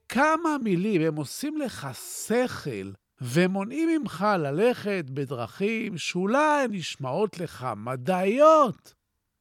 מילים הם עושים לך שכל, ומונעים ממך ללכת בדרכים שאולי נשמעות לך מדעיות,